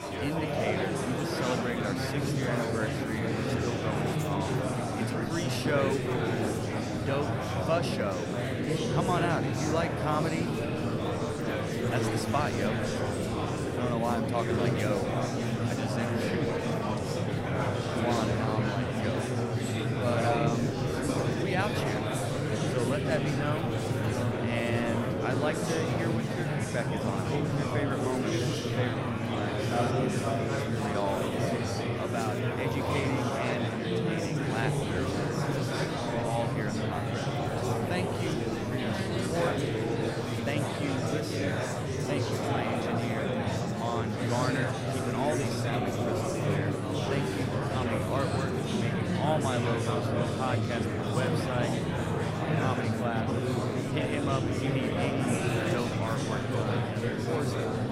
Indicator. We just celebrated our sixth-year anniversary and we're still going strong. It's a free show. Dope, fuss show. So come on out. If you like comedy, that's the spot, yo. I don't know why I'm talking like, yo, I just interviewed Kawan and now I'm like, yo. But um, we out here. So let that be known. And I'd like to hear what your feedback is on it. What was your favorite moment? What was the favorite thing you learned of this interview? It's really all about educating and entertaining, laughing and learning. All here in the hot breath of verse. So thank you for your support. Thank you, listeners. Thank you to my engineer Amon Garner, keeping all these sounding crystal clear. Thank you to Comedy Artwork for making all my logos from the podcast to my website to my comedy class. Hit him up if you need any dope artwork done. And of course,